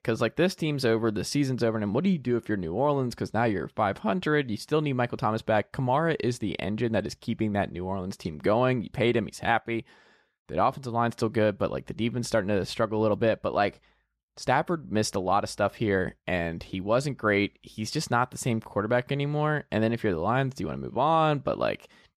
like this team's over, the season's over, and what do you do if you're New Orleans? Because now you're 500. You still need Michael Thomas back. Kamara is the engine that is keeping that New Orleans team going. You paid him; he's happy. The offensive line's still good, but like the defense starting to struggle a little bit. But like Stafford missed a lot of stuff here, and he wasn't great. He's just not the same quarterback anymore. And then if you're the Lions, do you want to move on? But like."